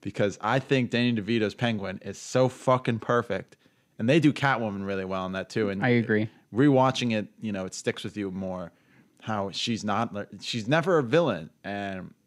because I think Danny DeVito's Penguin is so fucking perfect, and they do Catwoman really well in that too. And I agree, rewatching it, you know, it sticks with you more. How she's not, she's never a villain, and